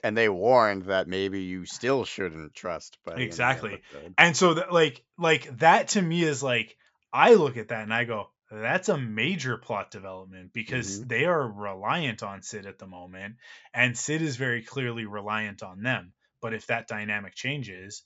And they warned that maybe you still shouldn't trust. But exactly, and so the, like like that to me is like I look at that and I go. That's a major plot development because mm-hmm. they are reliant on Sid at the moment, and Sid is very clearly reliant on them. But if that dynamic changes,